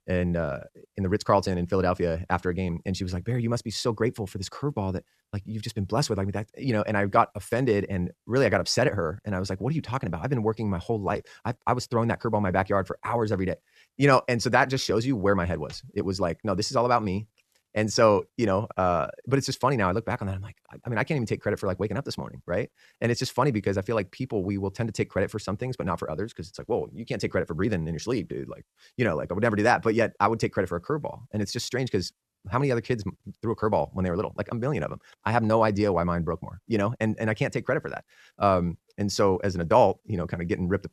and uh, in the Ritz Carlton in Philadelphia after a game, and she was like, "Barry, you must be so grateful for this curveball that, like, you've just been blessed with, like, me." That you know, and I got offended, and. Really, I got upset at her, and I was like, "What are you talking about? I've been working my whole life. I I was throwing that curveball in my backyard for hours every day, you know." And so that just shows you where my head was. It was like, "No, this is all about me." And so you know, uh, but it's just funny now. I look back on that. I'm like, I, I mean, I can't even take credit for like waking up this morning, right? And it's just funny because I feel like people, we will tend to take credit for some things, but not for others. Cause it's like, well, you can't take credit for breathing in your sleep, dude. Like, you know, like I would never do that. But yet I would take credit for a curveball. And it's just strange because how many other kids threw a curveball when they were little? Like a million of them. I have no idea why mine broke more, you know, and, and I can't take credit for that. Um, and so as an adult you know kind of getting ripped